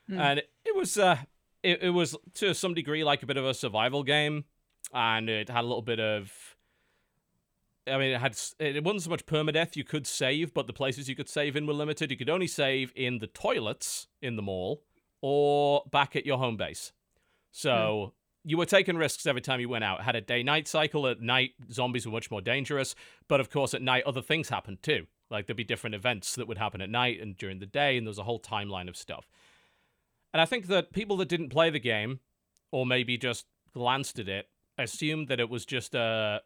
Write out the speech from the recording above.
Mm. And it was uh, it, it was to some degree like a bit of a survival game, and it had a little bit of. I mean, it had, it wasn't so much permadeath; you could save, but the places you could save in were limited. You could only save in the toilets in the mall or back at your home base. So mm. you were taking risks every time you went out. It had a day-night cycle. At night, zombies were much more dangerous. But of course, at night, other things happened too. Like there'd be different events that would happen at night and during the day, and there was a whole timeline of stuff. And I think that people that didn't play the game, or maybe just glanced at it, assumed that it was just a,